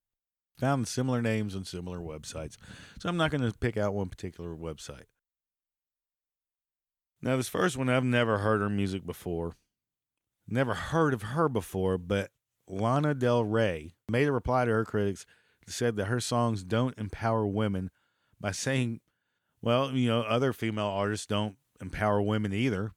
Found similar names on similar websites. So I'm not going to pick out one particular website. Now, this first one, I've never heard her music before. Never heard of her before, but Lana Del Rey made a reply to her critics that said that her songs don't empower women. By saying, "Well, you know, other female artists don't empower women either."